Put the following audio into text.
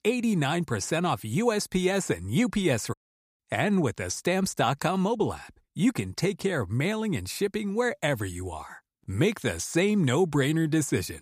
89% off USPS and UPS rates. And with the Stamps.com mobile app, you can take care of mailing and shipping wherever you are. Make the same no brainer